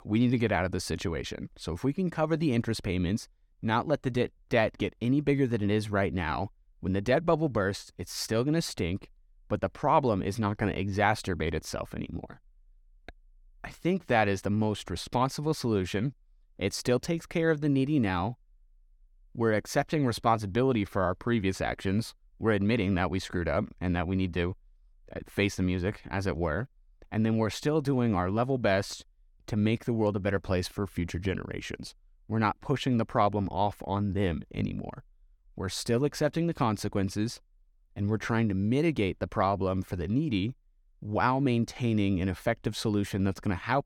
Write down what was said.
We need to get out of this situation. So if we can cover the interest payments, not let the de- debt get any bigger than it is right now, when the debt bubble bursts, it's still going to stink. But the problem is not going to exacerbate itself anymore. I think that is the most responsible solution. It still takes care of the needy now. We're accepting responsibility for our previous actions. We're admitting that we screwed up and that we need to face the music, as it were. And then we're still doing our level best to make the world a better place for future generations. We're not pushing the problem off on them anymore. We're still accepting the consequences. And we're trying to mitigate the problem for the needy while maintaining an effective solution that's going to help